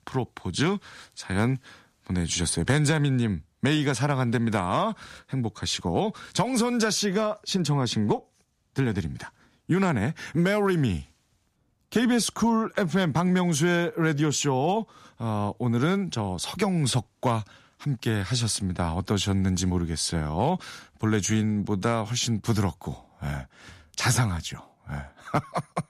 프로포즈 사연 보내주셨어요. 벤자민 님, 메이가 사랑한답니다 행복하시고. 정선자 씨가 신청하신 곡 들려드립니다. 유난의 메리미. KBS 쿨 FM 박명수의 라디오쇼. 어, 오늘은 저 석영석과 함께 하셨습니다. 어떠셨는지 모르겠어요. 본래 주인보다 훨씬 부드럽고, 예. 자상하죠.